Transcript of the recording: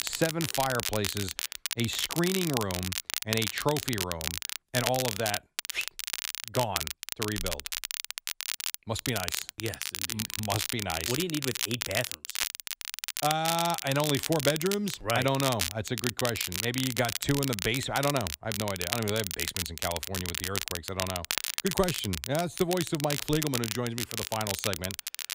seven fireplaces a screening room, and a trophy room, and all of that gone to rebuild. Must be nice. Yes, indeed. M- must be nice. What do you need with eight bathrooms? Uh, and only four bedrooms? Right. I don't know. That's a good question. Maybe you got two in the basement. I don't know. I have no idea. I don't know they really have basements in California with the earthquakes. I don't know. Good question. Yeah, that's the voice of Mike Fliegelman who joins me for the final segment.